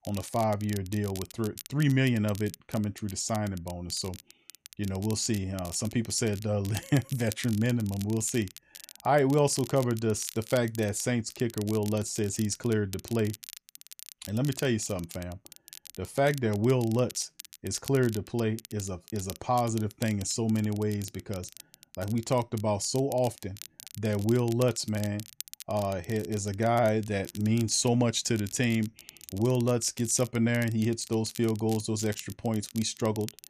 on a five year deal, with th- three million of it coming through the signing bonus. So, you know, we'll see. Uh, some people said uh, veteran minimum. We'll see. All right. We also covered the the fact that Saints kicker Will Lutz says he's cleared to play, and let me tell you something, fam. The fact that Will Lutz is cleared to play is a is a positive thing in so many ways because, like we talked about so often, that Will Lutz man, uh, is a guy that means so much to the team. Will Lutz gets up in there and he hits those field goals, those extra points. We struggled